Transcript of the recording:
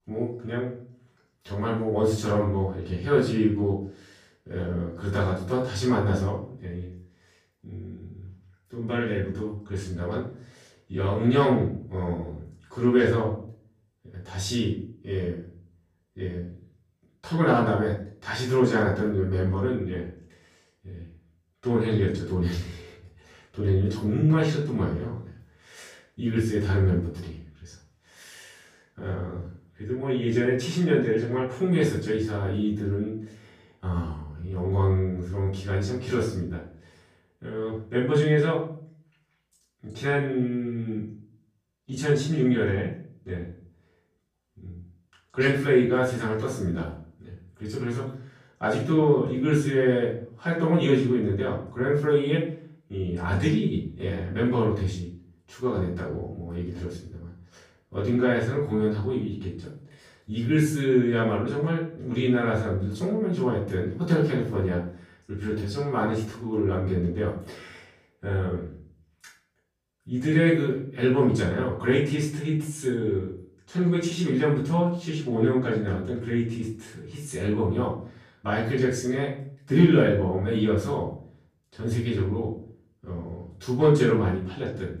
뭐 그냥 정말 뭐 원수처럼 뭐 이렇게 헤어지고 예, 그러다가도 또 다시 만나서 돈발을 예, 음, 내고도 그랬습니다만 영영 어, 그룹에서 다시 터고 예, 예, 나간 다음에 다시 들어오지 않았던 멤버는 도헨리였죠도헨리돈헨리는 예, 예, 돈돈 정말 싫었던 거예이요이 글쓰의 다른 멤버들이. 어, 그래도 뭐 예전에 70년대를 정말 풍미했었죠. 이사 이들은 어, 영광스러운 기간이 참 길었습니다. 어 멤버 중에서 지난 2016년에 네. 음. 그랜플레이가 세상을 떴습니다. 네. 그렇죠. 그래서 아직도 이글스의 활동은 이어지고 있는데요. 그랜플레이의 이 아들이 예, 멤버로 대신 추가가 됐다고 뭐 얘기를 들었습니다만. 어딘가에서는 공연하고 있겠죠. 이글스야말로 정말 우리나라 사람들 정말 많이 좋아했던 호텔 캘리포니아를 비롯해서 정말 많은 히트곡을 남겼는데요. 어, 이들의 그 앨범 있잖아요. Greatest Hits 1971년부터 75년까지 나왔던 Greatest Hits 앨범이요. 마이클 잭슨의 드릴러 앨범에 이어서 전 세계적으로 어, 두 번째로 많이 팔렸던